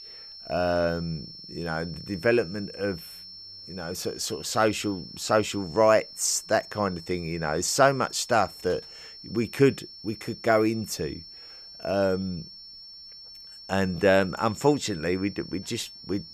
know the development of you know sort of social social rights that kind of thing you know there's so much stuff that we could we could go into um and um unfortunately we we just we